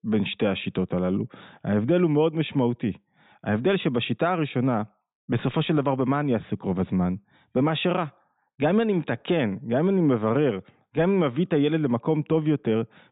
בין שתי השיטות הללו? ההבדל הוא מאוד משמעותי. ההבדל שבשיטה הראשונה, בסופו של דבר במה אני עסק רוב הזמן? במה שרע. גם אם אני מתקן, גם אם אני מברר, גם אם מביא את הילד למקום טוב יותר,